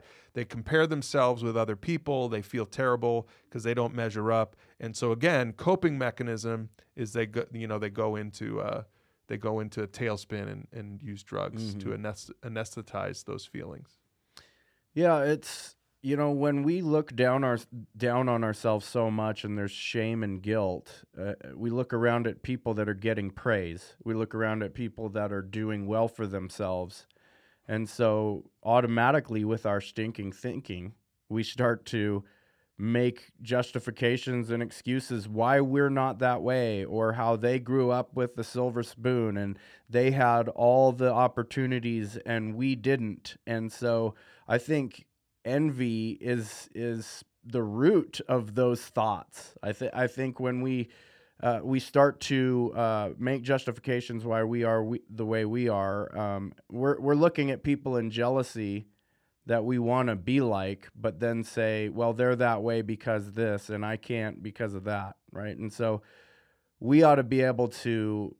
they compare themselves with other people. They feel terrible because they don't measure up. And so again, coping mechanism is they go, you know they go into. Uh, they go into a tailspin and, and use drugs mm-hmm. to anesthetize those feelings. Yeah, it's you know when we look down our down on ourselves so much and there's shame and guilt, uh, we look around at people that are getting praise. We look around at people that are doing well for themselves. And so automatically with our stinking thinking, we start to Make justifications and excuses why we're not that way, or how they grew up with the silver spoon and they had all the opportunities and we didn't. And so I think envy is, is the root of those thoughts. I, th- I think when we, uh, we start to uh, make justifications why we are we- the way we are, um, we're, we're looking at people in jealousy. That we want to be like, but then say, well, they're that way because of this, and I can't because of that. Right. And so we ought to be able to